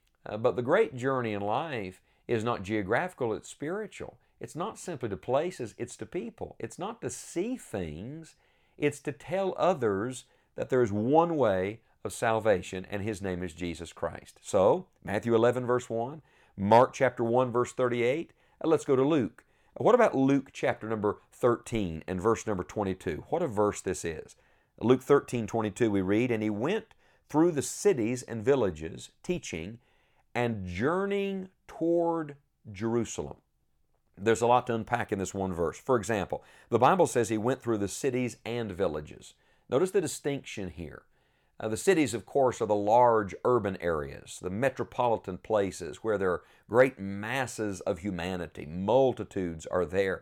but the great journey in life is not geographical it's spiritual it's not simply to places it's to people it's not to see things it's to tell others that there is one way of salvation and his name is jesus christ so matthew 11 verse 1 mark chapter 1 verse 38 uh, let's go to luke what about luke chapter number 13 and verse number 22 what a verse this is Luke 13, 22, we read, and he went through the cities and villages teaching and journeying toward Jerusalem. There's a lot to unpack in this one verse. For example, the Bible says he went through the cities and villages. Notice the distinction here. Uh, the cities, of course, are the large urban areas, the metropolitan places where there are great masses of humanity, multitudes are there.